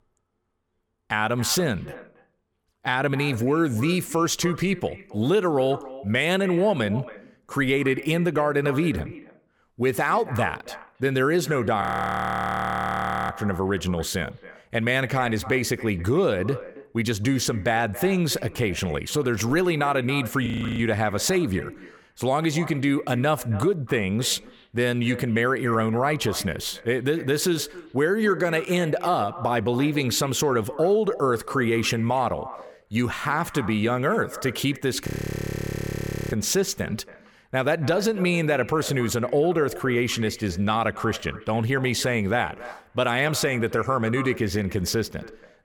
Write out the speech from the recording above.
adam sinned adam and eve were the first two people literal man and woman created in the garden of eden without that then there is no doctrine of original sin and mankind is basically good we just do some bad things occasionally so there's really not a need for you to have a savior so long as you can do enough good things, then you can merit your own righteousness. This is where you're going to end up by believing some sort of old earth creation model. You have to be young earth to keep this consistent. Now, that doesn't mean that a person who's an old earth creationist is not a Christian. Don't hear me saying that. But I am saying that their hermeneutic is inconsistent.